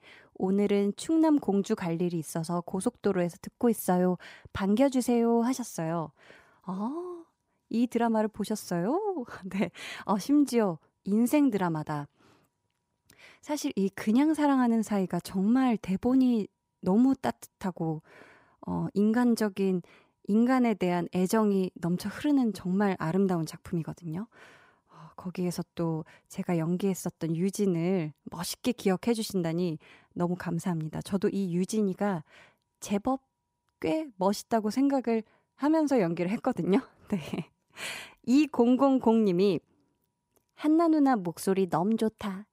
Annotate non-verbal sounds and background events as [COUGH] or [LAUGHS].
오늘은 충남 공주 갈 일이 있어서 고속도로에서 듣고 있어요. 반겨주세요. 하셨어요. 어, 이 드라마를 보셨어요? [LAUGHS] 네. 어, 심지어 인생 드라마다. 사실 이 그냥 사랑하는 사이가 정말 대본이 너무 따뜻하고 어, 인간적인 인간에 대한 애정이 넘쳐 흐르는 정말 아름다운 작품이거든요. 어, 거기에서 또 제가 연기했었던 유진을 멋있게 기억해 주신다니 너무 감사합니다. 저도 이 유진이가 제법 꽤 멋있다고 생각을 하면서 연기를 했거든요. [LAUGHS] 네. 2000님이 한나누나 목소리 너무 좋다,